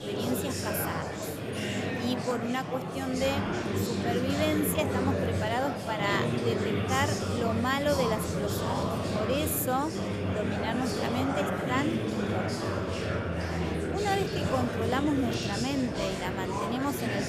pasadas y por una cuestión de supervivencia, estamos preparados para detectar lo malo de las situaciones. Por eso dominar nuestra mente es tan importante. Una vez que controlamos nuestra mente y la mantenemos en el